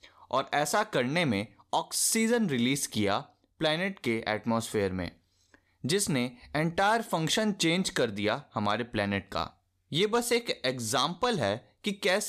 और ऐसा करने में ऑक्सीजन रिलीज किया प्लानिट के एटमोसफेयर में जिसने एंटायर फंक्शन चेंज कर दिया हमारे प्लानट का ये बस एक एग्जाम्पल है कि